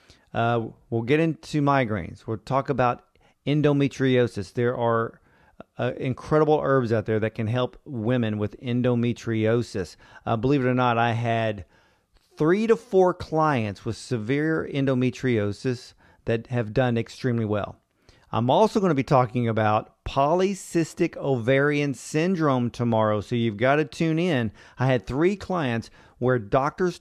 Uh, we'll get into migraines. We'll talk about endometriosis. There are uh, incredible herbs out there that can help women with endometriosis. Uh, believe it or not, I had three to four clients with severe endometriosis that have done extremely well. I'm also going to be talking about. Polycystic ovarian syndrome tomorrow. So you've got to tune in. I had three clients where doctors